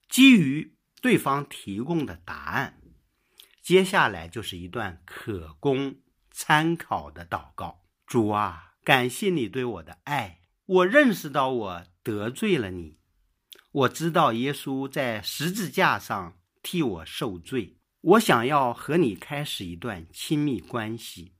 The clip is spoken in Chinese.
基于对方提供的答案，接下来就是一段可供参考的祷告。主啊，感谢你对我的爱。我认识到我得罪了你，我知道耶稣在十字架上替我受罪。我想要和你开始一段亲密关系